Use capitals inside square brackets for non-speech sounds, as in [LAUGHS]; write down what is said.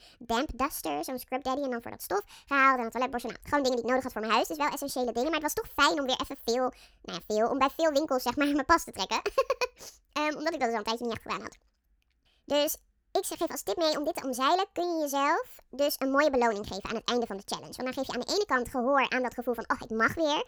damp duster, zo'n scrub daddy en dan voor dat stof gehaald en een toiletborstel, Nou, gewoon dingen die ik nodig had voor mijn huis. Dus wel essentiële dingen. Maar het was toch fijn om weer even veel. Nou ja, veel om bij veel winkels zeg maar mijn pas te trekken. [LAUGHS] um, omdat ik dat dus al een tijdje niet echt gedaan had. Dus ik geef als tip mee om dit te omzeilen. kun je jezelf dus een mooie beloning geven aan het einde van de challenge. Want dan geef je aan de ene kant gehoor aan dat gevoel van. oh, ik mag weer.